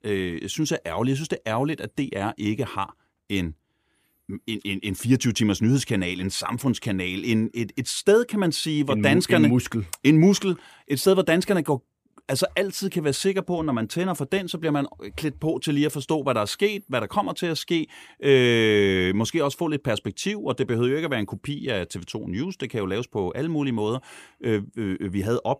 øh, øh, synes er ærgerligt. Jeg synes det er ærgerligt, at DR ikke har en en, en, en 24-timers nyhedskanal, en samfundskanal, en, et, et sted, kan man sige, hvor en, danskerne... En muskel. en muskel. Et sted, hvor danskerne går, altså altid kan være sikker på, at når man tænder for den, så bliver man klædt på til lige at forstå, hvad der er sket, hvad der kommer til at ske. Øh, måske også få lidt perspektiv, og det behøver jo ikke at være en kopi af TV2 News. Det kan jo laves på alle mulige måder. Øh, øh, vi havde